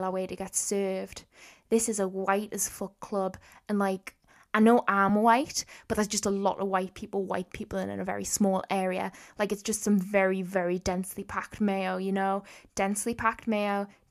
I wait to get served. This is a white as fuck club, and like, i know i'm white but there's just a lot of white people white people in, in a very small area like it's just some very very densely packed mayo you know densely packed mayo